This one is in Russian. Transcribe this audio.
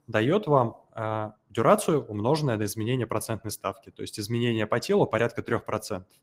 дает вам дюрацию, умноженная на изменение процентной ставки. То есть изменение по телу порядка